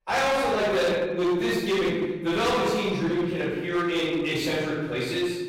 I also like that with this gimmick, the Velveteen Dream can appear in eccentric places